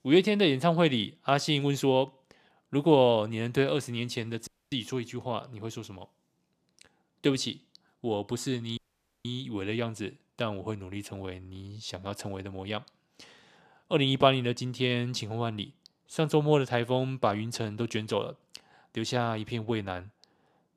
五月天的演唱会里，阿信问说，如果你能对二十年前的自己说一句话，你会说什么？对不起，我不是你以为的样子，但我会努力成为你想要成为的模样。”二零一八年的今天，晴空万里。上周末的台风把云层都卷走了，留下一片蔚蓝